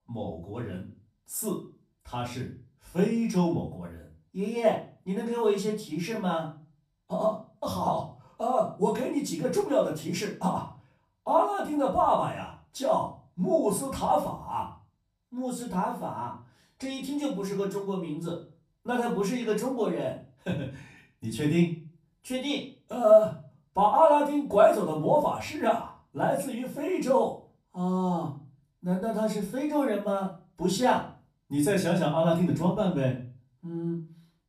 某国人；四，他是非洲某国人。爷爷。你能给我一些提示吗？啊、哦，好啊、呃，我给你几个重要的提示啊。阿拉丁的爸爸呀，叫穆斯塔法。穆斯塔法，这一听就不是个中国名字，那他不是一个中国人。呵呵你确定？确定。呃，把阿拉丁拐走的魔法师啊，来自于非洲啊？难道他是非洲人吗？不像。你再想想阿拉丁的装扮呗。嗯。